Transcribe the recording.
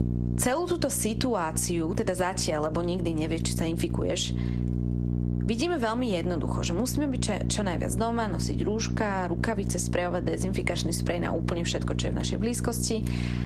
celú túto situáciu, teda zatiaľ, lebo nikdy nevieš, či sa infikuješ, vidíme veľmi jednoducho, že musíme byť čo, čo najviac doma, nosiť rúška, rukavice, sprejovať dezinfikačný sprej na úplne všetko, čo je v našej blízkosti.